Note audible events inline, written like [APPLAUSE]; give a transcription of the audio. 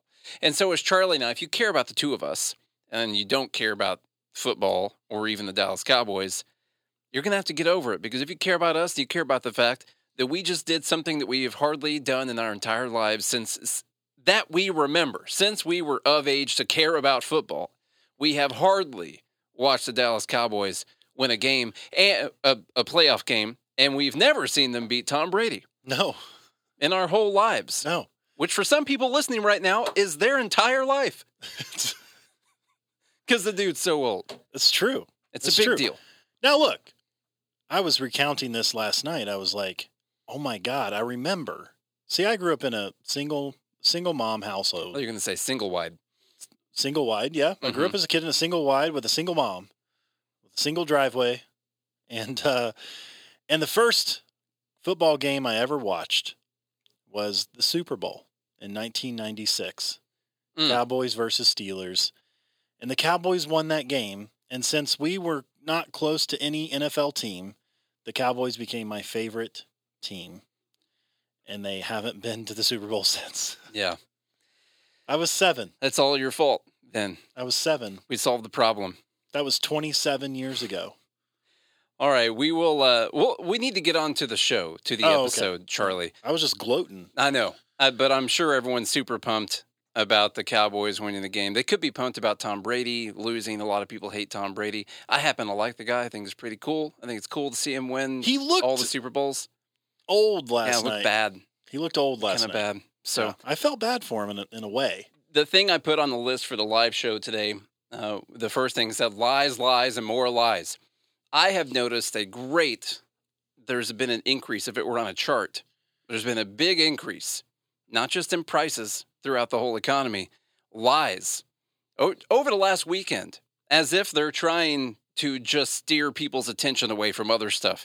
And so is Charlie now if you care about the two of us and you don't care about football or even the Dallas Cowboys you're going to have to get over it because if you care about us you care about the fact that we just did something that we've hardly done in our entire lives since that we remember since we were of age to care about football we have hardly watched the Dallas Cowboys win a game a a, a playoff game and we've never seen them beat Tom Brady. No in our whole lives. No. Oh. Which for some people listening right now is their entire life. [LAUGHS] Cuz the dude's so old. It's true. It's, it's a big true. deal. Now look, I was recounting this last night. I was like, "Oh my god, I remember." See, I grew up in a single single mom household. Oh, you're going to say single wide. Single wide, yeah. Mm-hmm. I grew up as a kid in a single wide with a single mom with a single driveway and uh, and the first football game I ever watched was the Super Bowl in 1996 mm. Cowboys versus Steelers and the Cowboys won that game and since we were not close to any NFL team the Cowboys became my favorite team and they haven't been to the Super Bowl since Yeah I was 7 That's all your fault then I was 7 We solved the problem That was 27 years ago all right, we will, uh, we'll, we need to get on to the show, to the oh, episode, okay. Charlie. I was just gloating. I know, I, but I'm sure everyone's super pumped about the Cowboys winning the game. They could be pumped about Tom Brady losing. A lot of people hate Tom Brady. I happen to like the guy. I think he's pretty cool. I think it's cool to see him win he looked all the Super Bowls. Old last yeah, it looked night. Bad. He looked old last Kinda night. Kind of bad. So yeah, I felt bad for him in a, in a way. The thing I put on the list for the live show today uh, the first thing said lies, lies, and more lies. I have noticed a great, there's been an increase. If it were on a chart, there's been a big increase, not just in prices throughout the whole economy, lies o- over the last weekend, as if they're trying to just steer people's attention away from other stuff.